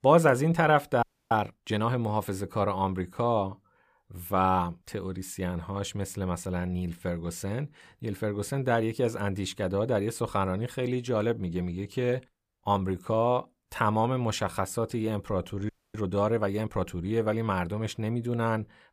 باز از این طرف در جناح محافظه کار آمریکا و تئوریسیان هاش مثل مثلا نیل فرگوسن نیل فرگوسن در یکی از اندیشکده در یه سخنرانی خیلی جالب میگه میگه که آمریکا تمام مشخصات یه امپراتوری رو داره و یه امپراتوریه ولی مردمش نمیدونن